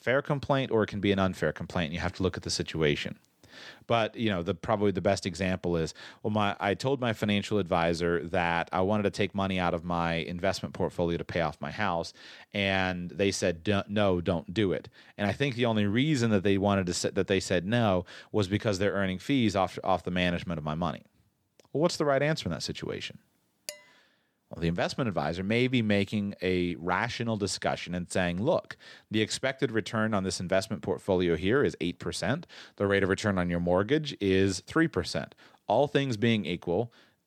fair complaint or it can be an unfair complaint and you have to look at the situation but you know the, probably the best example is well my, i told my financial advisor that i wanted to take money out of my investment portfolio to pay off my house and they said no don't do it and i think the only reason that they wanted to that they said no was because they're earning fees off, off the management of my money well, what's the right answer in that situation? Well, the investment advisor may be making a rational discussion and saying, look, the expected return on this investment portfolio here is 8%. The rate of return on your mortgage is 3%. All things being equal,